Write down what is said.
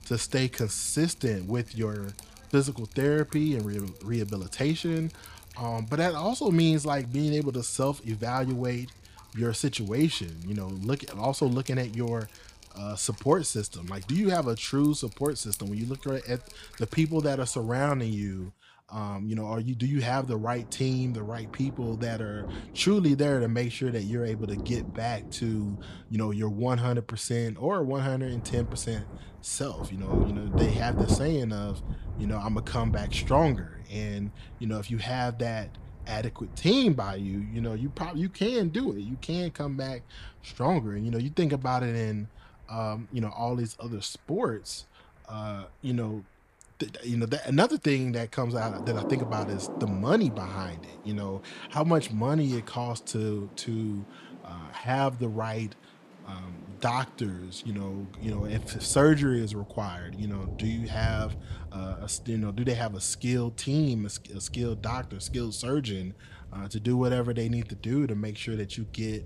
to stay consistent with your physical therapy and rehabilitation. Um, but that also means like being able to self-evaluate your situation, you know, look at also looking at your uh, support system. Like, do you have a true support system? When you look at the people that are surrounding you, um, you know, are you, do you have the right team, the right people that are truly there to make sure that you're able to get back to, you know, your 100% or 110%. Self, you know, you know, they have the saying of, you know, I'm gonna come back stronger, and you know, if you have that adequate team by you, you know, you probably you can do it, you can come back stronger, and you know, you think about it in, um, you know, all these other sports, uh, you know, th- you know that another thing that comes out that I think about is the money behind it, you know, how much money it costs to to uh, have the right. Um, doctors you know you know if, if surgery is required you know do you have uh a, you know do they have a skilled team a, a skilled doctor a skilled surgeon uh, to do whatever they need to do to make sure that you get